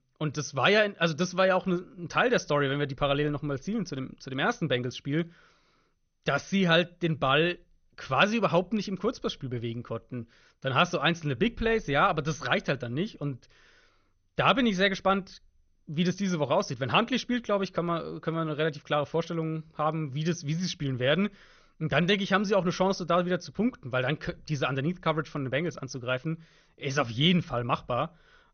und das war ja also das war ja auch ein Teil der Story wenn wir die Parallele noch mal ziehen zu dem zu dem ersten Bengals Spiel dass sie halt den Ball quasi überhaupt nicht im Kurzpassspiel bewegen konnten dann hast du einzelne Big Plays ja aber das reicht halt dann nicht und da bin ich sehr gespannt wie das diese Woche aussieht. Wenn Huntley spielt, glaube ich, kann man, können wir eine relativ klare Vorstellung haben, wie, das, wie sie spielen werden. Und dann denke ich, haben sie auch eine Chance, da wieder zu punkten, weil dann k- diese Underneath Coverage von den Bengals anzugreifen, ist auf jeden Fall machbar.